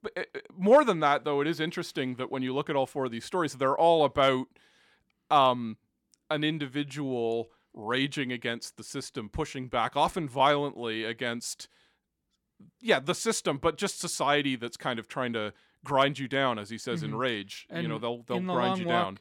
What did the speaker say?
more than that, though, it is interesting that when you look at all four of these stories, they're all about um, an individual raging against the system, pushing back often violently against yeah the system but just society that's kind of trying to grind you down as he says mm-hmm. in rage and you know they'll they'll the grind you walk, down